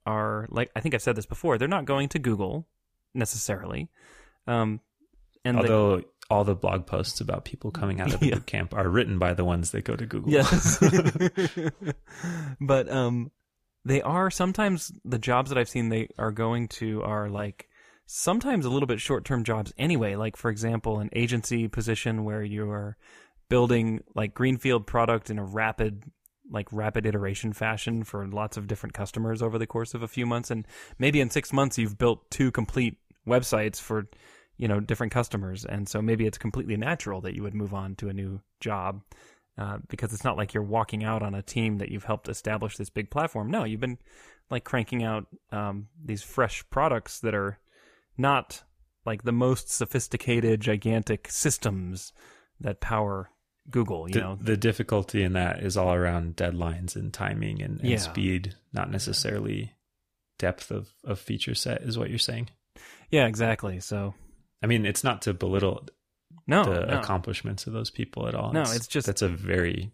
are like I think I've said this before. They're not going to Google necessarily. Um, and Although they, all the blog posts about people coming out of the yeah. boot camp are written by the ones that go to Google. Yes, but um, they are sometimes the jobs that I've seen they are going to are like. Sometimes a little bit short term jobs anyway, like for example, an agency position where you are building like Greenfield product in a rapid, like rapid iteration fashion for lots of different customers over the course of a few months. And maybe in six months, you've built two complete websites for, you know, different customers. And so maybe it's completely natural that you would move on to a new job uh, because it's not like you're walking out on a team that you've helped establish this big platform. No, you've been like cranking out um, these fresh products that are. Not like the most sophisticated, gigantic systems that power Google, you the, know. The difficulty in that is all around deadlines and timing and, and yeah. speed, not necessarily yeah. depth of, of feature set is what you're saying. Yeah, exactly. So, I mean, it's not to belittle no, the no. accomplishments of those people at all. No, it's, it's just. That's a very